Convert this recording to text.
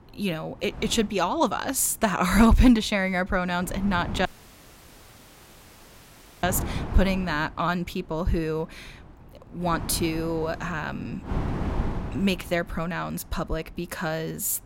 You know, it it should be all of us that are open to sharing our pronouns and not just putting that on people who want to um, make their pronouns public because